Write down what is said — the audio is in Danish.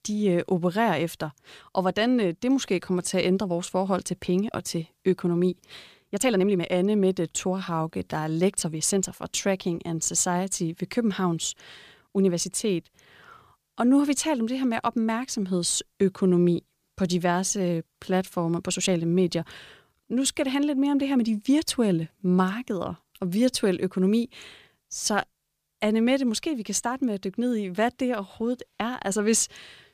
de opererer efter, og hvordan det måske kommer til at ændre vores forhold til penge og til økonomi. Jeg taler nemlig med Anne Mette Thorhauge, der er lektor ved Center for Tracking and Society ved Københavns Universitet. Og nu har vi talt om det her med opmærksomhedsøkonomi på diverse platformer på sociale medier. Nu skal det handle lidt mere om det her med de virtuelle markeder og virtuel økonomi. Så Anne Mette, måske vi kan starte med at dykke ned i, hvad det overhovedet er. Altså hvis